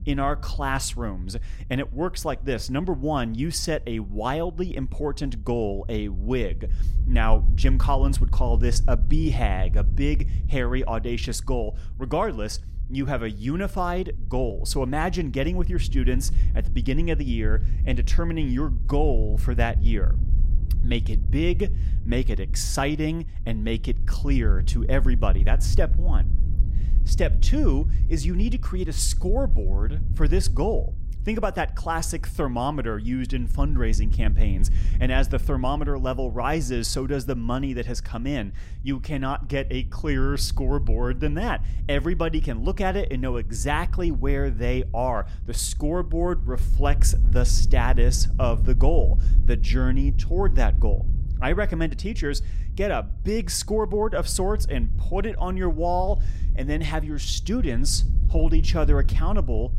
in our classrooms and it works like this number one you set a wildly important goal a wig now jim collins would call this a beehag a big hairy audacious goal regardless you have a unified goal so imagine getting with your students at the beginning of the year and determining your goal for that year Make it big, make it exciting, and make it clear to everybody. That's step one. Step two is you need to create a scoreboard for this goal. Think about that classic thermometer used in fundraising campaigns. And as the thermometer level rises, so does the money that has come in. You cannot get a clearer scoreboard than that. Everybody can look at it and know exactly where they are. The scoreboard reflects the status of the goal, the journey toward that goal. I recommend to teachers get a big scoreboard of sorts and put it on your wall and then have your students hold each other accountable